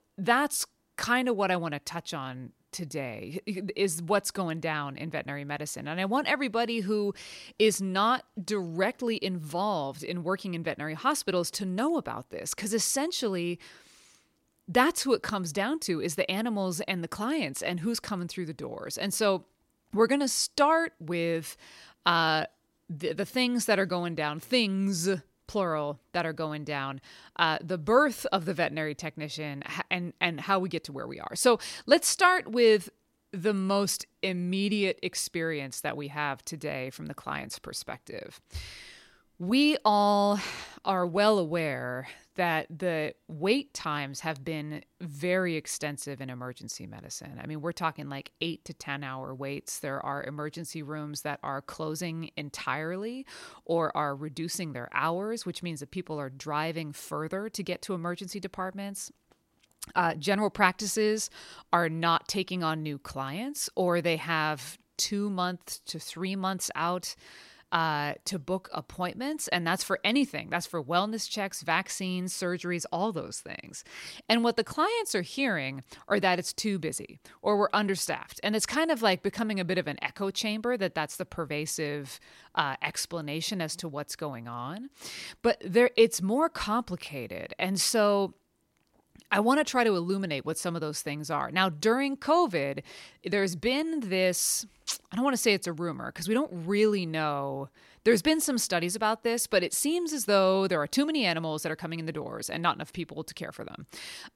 that's kind of what i want to touch on today is what's going down in veterinary medicine and i want everybody who is not directly involved in working in veterinary hospitals to know about this because essentially that's what comes down to is the animals and the clients and who's coming through the doors and so we're going to start with uh, the, the things that are going down, things plural that are going down, uh, the birth of the veterinary technician, and and how we get to where we are. So let's start with the most immediate experience that we have today from the client's perspective. We all are well aware that the wait times have been very extensive in emergency medicine. I mean, we're talking like eight to 10 hour waits. There are emergency rooms that are closing entirely or are reducing their hours, which means that people are driving further to get to emergency departments. Uh, general practices are not taking on new clients, or they have two months to three months out. Uh, to book appointments and that's for anything that's for wellness checks, vaccines surgeries, all those things and what the clients are hearing are that it's too busy or we're understaffed and it's kind of like becoming a bit of an echo chamber that that's the pervasive uh, explanation as to what's going on but there it's more complicated and so I want to try to illuminate what some of those things are now during covid there's been this, I don't want to say it's a rumor because we don't really know. There's been some studies about this, but it seems as though there are too many animals that are coming in the doors and not enough people to care for them.